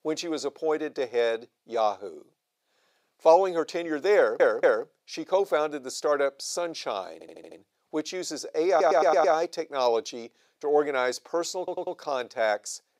when she was appointed to head Yahoo. Following her tenure there, she co founded the startup Sunshine, which uses AI technology to organize personal contacts